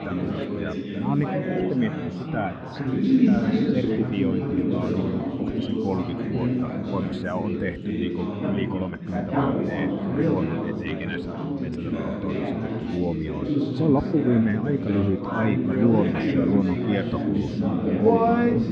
tämmöisestä. Ja mä oon niin kuin itse miettinyt sitä, että esimerkiksi nyt tämä sertifiointi, joka on ollut kohta sen 30 vuotta voimassa ja on tehty niin kuin yli 30 vuoteen sen luonnon eteenkin näissä metsätalouden toimissa otettu huomioon. Se on loppuviimein aika lyhyt aika luonnossa ja luonnon kiertokulussa, niin kuin 30